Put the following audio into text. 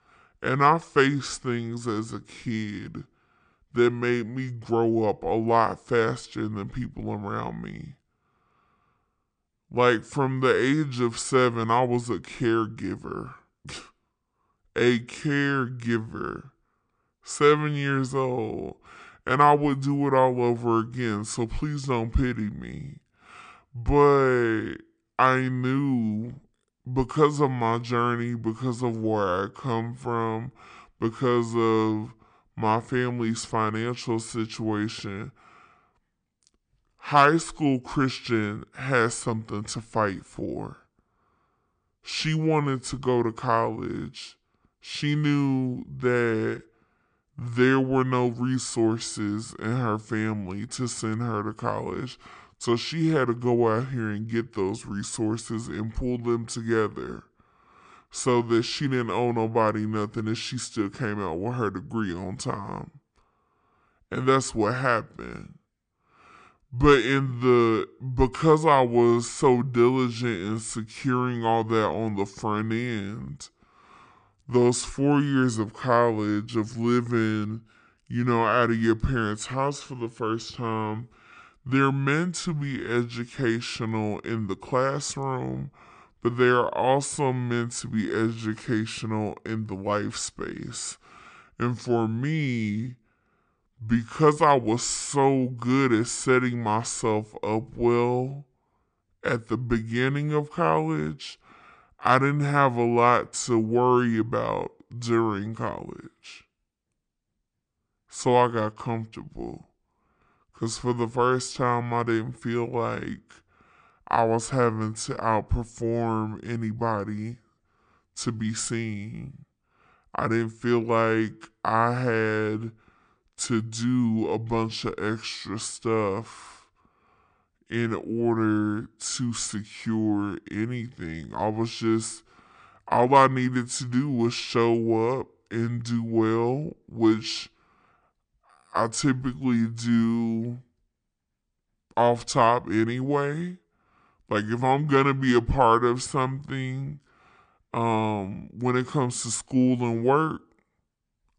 And I faced things as a kid that made me grow up a lot faster than people around me. Like from the age of seven, I was a caregiver, a caregiver, seven years old. And I would do it all over again. So please don't pity me. But I knew because of my journey, because of where I come from, because of my family's financial situation, high school Christian has something to fight for. She wanted to go to college. She knew that there were no resources in her family to send her to college. So she had to go out here and get those resources and pull them together so that she didn't owe nobody nothing and she still came out with her degree on time. And that's what happened. But in the, because I was so diligent in securing all that on the front end, those four years of college, of living, you know, out of your parents' house for the first time, they're meant to be educational in the classroom, but they are also meant to be educational in the life space. And for me, because I was so good at setting myself up well at the beginning of college, I didn't have a lot to worry about during college. So I got comfortable. Because for the first time, I didn't feel like I was having to outperform anybody to be seen. I didn't feel like I had. To do a bunch of extra stuff in order to secure anything, I was just all I needed to do was show up and do well, which I typically do off top anyway. Like if I'm gonna be a part of something, um, when it comes to school and work,